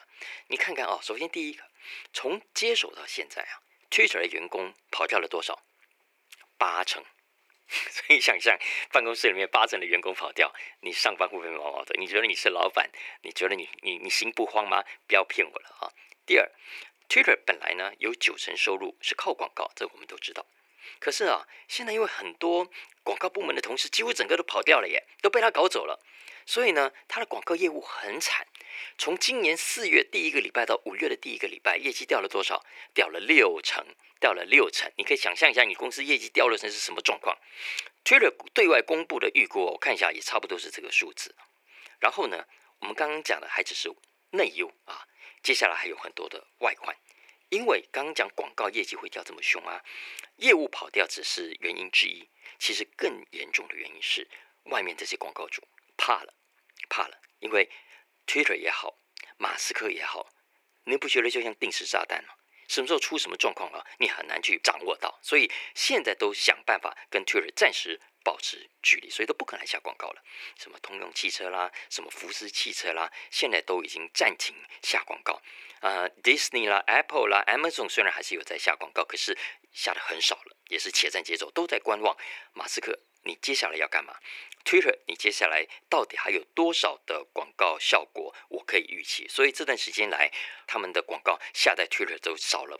。你看看哦，首先第一个，从接手到现在啊，Twitter 的员工跑掉了多少？八成。所以想象办公室里面八成的员工跑掉，你上班糊里忙涂的，你觉得你是老板？你觉得你你你心不慌吗？不要骗我了啊、哦！第二。Twitter 本来呢有九成收入是靠广告，这我们都知道。可是啊，现在因为很多广告部门的同事几乎整个都跑掉了，耶，都被他搞走了。所以呢，他的广告业务很惨。从今年四月第一个礼拜到五月的第一个礼拜，业绩掉了多少？掉了六成，掉了六成。你可以想象一下，你公司业绩掉了六成是什么状况？Twitter 对外公布的预估，我看一下也差不多是这个数字。然后呢，我们刚刚讲的还只是内忧啊。接下来还有很多的外患，因为刚,刚讲广告业绩会掉这么凶啊，业务跑掉只是原因之一，其实更严重的原因是外面这些广告主怕了，怕了，因为 Twitter 也好，马斯克也好，你不觉得就像定时炸弹吗？什么时候出什么状况了、啊，你很难去掌握到，所以现在都想办法跟 Twitter 暂时。保持距离，所以都不可能下广告了。什么通用汽车啦，什么福斯汽车啦，现在都已经暂停下广告。啊、uh,，Disney 啦，Apple 啦，Amazon 虽然还是有在下广告，可是下的很少了，也是且战且奏都在观望。马斯克，你接下来要干嘛？Twitter，你接下来到底还有多少的广告效果，我可以预期？所以这段时间来，他们的广告下在 Twitter 都少